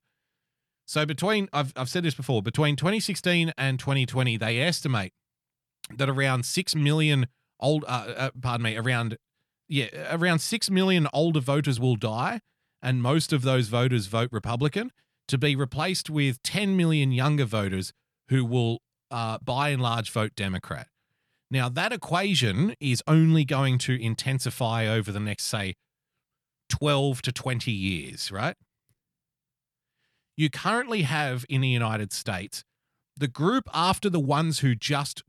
so between i've, I've said this before between 2016 and 2020 they estimate that around 6 million old uh, uh, pardon me around yeah around 6 million older voters will die and most of those voters vote republican to be replaced with 10 million younger voters who will uh, by and large vote democrat now that equation is only going to intensify over the next say 12 to 20 years right you currently have in the united states the group after the ones who just